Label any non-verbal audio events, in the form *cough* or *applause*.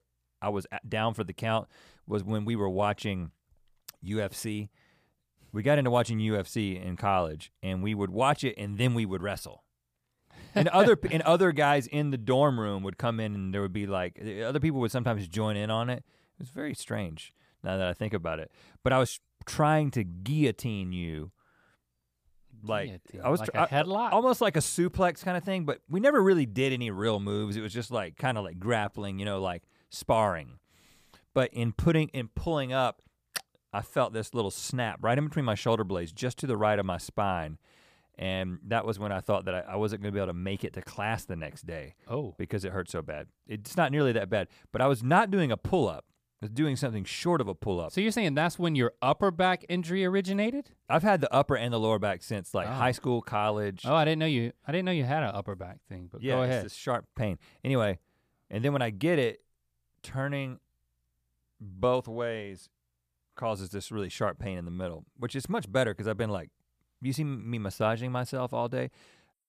I was at, down for the count. Was when we were watching. UFC. We got into watching UFC in college, and we would watch it, and then we would wrestle. And other, *laughs* and other guys in the dorm room would come in, and there would be like other people would sometimes join in on it. It was very strange. Now that I think about it, but I was trying to guillotine you, like guillotine, I was, tr- like a headlock, I, almost like a suplex kind of thing. But we never really did any real moves. It was just like kind of like grappling, you know, like sparring. But in putting in pulling up. I felt this little snap right in between my shoulder blades, just to the right of my spine, and that was when I thought that I wasn't going to be able to make it to class the next day. Oh, because it hurt so bad. It's not nearly that bad, but I was not doing a pull up. I was doing something short of a pull up. So you're saying that's when your upper back injury originated? I've had the upper and the lower back since like oh. high school, college. Oh, I didn't know you. I didn't know you had an upper back thing. But yeah, go it's ahead. a sharp pain. Anyway, and then when I get it, turning both ways. Causes this really sharp pain in the middle, which is much better because I've been like, you see me massaging myself all day.